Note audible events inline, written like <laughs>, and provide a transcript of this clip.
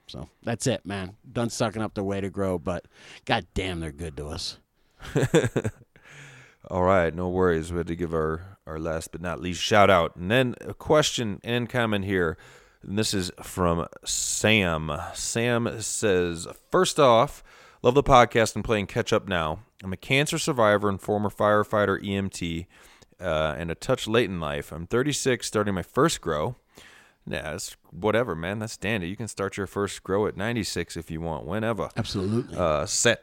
So that's it, man. Done sucking up the way to grow, but God damn, they're good to us. <laughs> All right. No worries. We had to give our, our last but not least shout out. And then a question in here, and comment here, this is from Sam. Sam says, first off, love the podcast and playing catch up now. I'm a cancer survivor and former firefighter EMT uh, and a touch late in life i'm thirty six starting my first grow yeah, it's whatever man that's dandy you can start your first grow at ninety six if you want whenever absolutely uh sa-